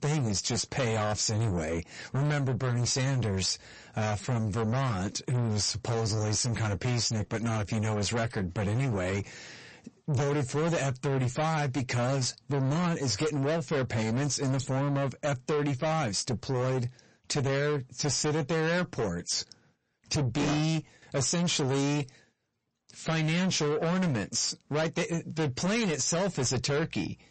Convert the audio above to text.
thing is just payoffs anyway. Remember Bernie Sanders uh, from Vermont, who's supposedly some kind of peacenik, but not if you know his record, but anyway... Voted for the F 35 because Vermont is getting welfare payments in the form of F 35s deployed to, their, to sit at their airports to be yeah. essentially financial ornaments, right? The, the plane itself is a turkey.